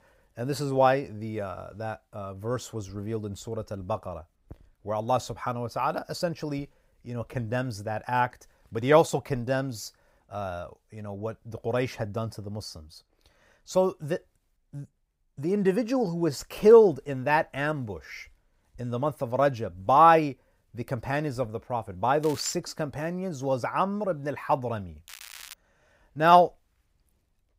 and this is why the uh, that uh, verse was revealed in Surah Al-Baqarah, where Allah Subhanahu wa Taala essentially. You know, condemns that act, but he also condemns uh, you know what the quraish had done to the Muslims. So the, the individual who was killed in that ambush in the month of Rajab by the companions of the Prophet, by those six companions, was Amr ibn al-Hadrami. Now,